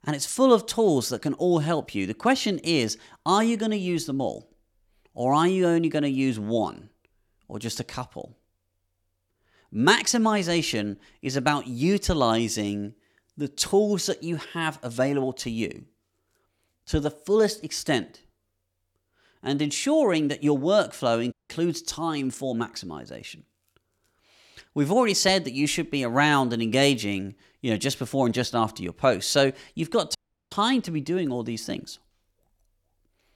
and it's full of tools that can all help you. The question is are you going to use them all, or are you only going to use one, or just a couple? Maximization is about utilizing the tools that you have available to you. To the fullest extent. And ensuring that your workflow includes time for maximization. We've already said that you should be around and engaging, you know, just before and just after your post. So you've got time to be doing all these things.